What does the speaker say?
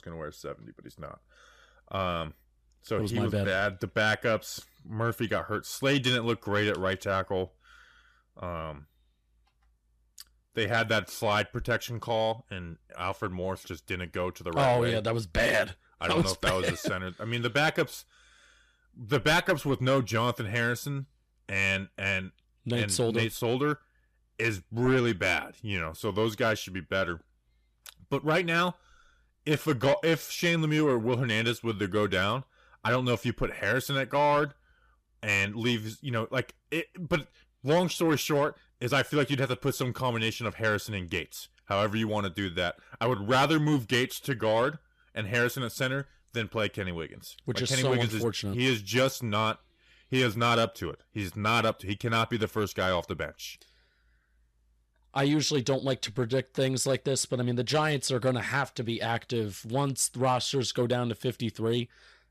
gonna wear seventy, but he's not. Um, so was he was bad. bad. The backups. Murphy got hurt. Slade didn't look great at right tackle. Um. They had that slide protection call, and Alfred Morris just didn't go to the right. Oh way. yeah, that was bad. I don't know if bad. that was the center. I mean, the backups, the backups with no Jonathan Harrison and and, Nate, and Solder. Nate Solder is really bad. You know, so those guys should be better. But right now, if a go- if Shane Lemieux or Will Hernandez would they go down, I don't know if you put Harrison at guard and leave. You know, like it. But long story short. Is I feel like you'd have to put some combination of Harrison and Gates, however you want to do that. I would rather move Gates to guard and Harrison at center than play Kenny Wiggins. Which like is Kenny so Wiggins unfortunate. Is, he is just not he is not up to it. He's not up to he cannot be the first guy off the bench. I usually don't like to predict things like this, but I mean the Giants are gonna have to be active once the rosters go down to fifty three.